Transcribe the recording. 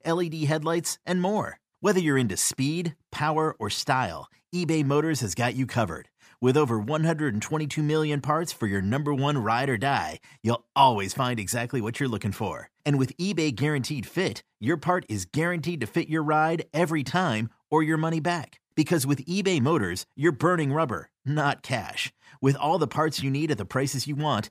LED headlights, and more. Whether you're into speed, power, or style, eBay Motors has got you covered. With over 122 million parts for your number one ride or die, you'll always find exactly what you're looking for. And with eBay Guaranteed Fit, your part is guaranteed to fit your ride every time or your money back. Because with eBay Motors, you're burning rubber, not cash. With all the parts you need at the prices you want,